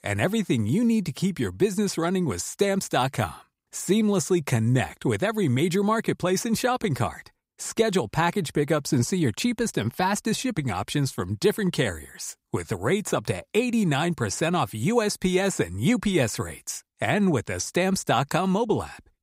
and everything you need to keep your business running with Stamps.com seamlessly connect with every major marketplace and shopping cart. Schedule package pickups and see your cheapest and fastest shipping options from different carriers with rates up to 89% off USPS and UPS rates. And with the stamps.com mobile app,